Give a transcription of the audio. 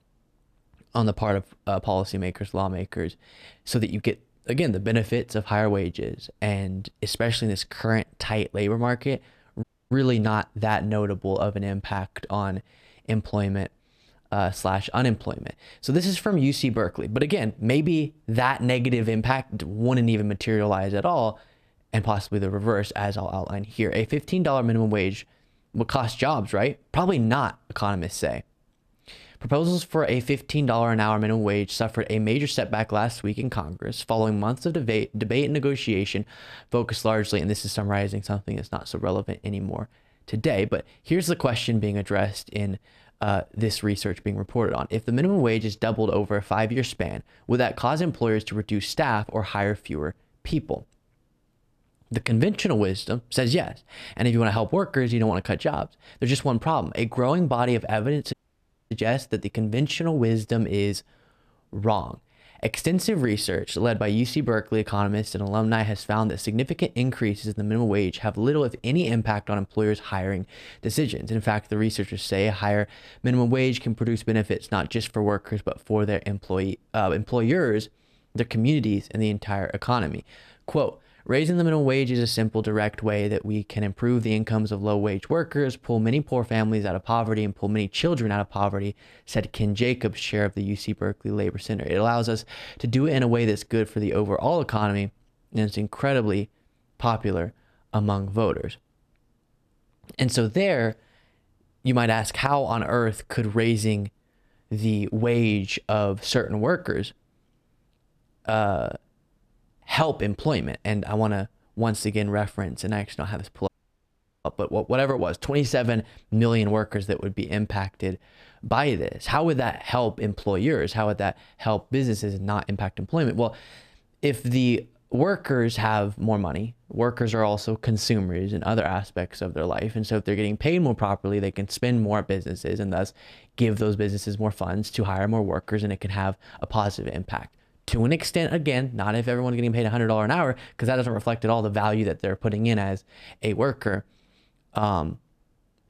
on the part of uh, policymakers, lawmakers, so that you get. Again, the benefits of higher wages, and especially in this current tight labor market, really not that notable of an impact on employment/slash uh, unemployment. So, this is from UC Berkeley. But again, maybe that negative impact wouldn't even materialize at all, and possibly the reverse, as I'll outline here. A $15 minimum wage would cost jobs, right? Probably not, economists say. Proposals for a $15 an hour minimum wage suffered a major setback last week in Congress, following months of debate. Debate and negotiation focused largely, and this is summarizing something that's not so relevant anymore today. But here's the question being addressed in uh, this research being reported on: If the minimum wage is doubled over a five-year span, would that cause employers to reduce staff or hire fewer people? The conventional wisdom says yes, and if you want to help workers, you don't want to cut jobs. There's just one problem: a growing body of evidence suggests that the conventional wisdom is wrong. Extensive research led by UC Berkeley economists and alumni has found that significant increases in the minimum wage have little, if any, impact on employers' hiring decisions. And in fact, the researchers say a higher minimum wage can produce benefits not just for workers, but for their employee uh, employers, their communities, and the entire economy. Quote raising the minimum wage is a simple direct way that we can improve the incomes of low-wage workers, pull many poor families out of poverty, and pull many children out of poverty, said ken jacobs, chair of the uc berkeley labor center. it allows us to do it in a way that's good for the overall economy, and it's incredibly popular among voters. and so there, you might ask, how on earth could raising the wage of certain workers uh, help employment? And I want to once again reference, and I actually don't have this pull up, but whatever it was, 27 million workers that would be impacted by this. How would that help employers? How would that help businesses not impact employment? Well, if the workers have more money, workers are also consumers in other aspects of their life. And so if they're getting paid more properly, they can spend more businesses and thus give those businesses more funds to hire more workers and it can have a positive impact. To an extent, again, not if everyone's getting paid $100 an hour, because that doesn't reflect at all the value that they're putting in as a worker um,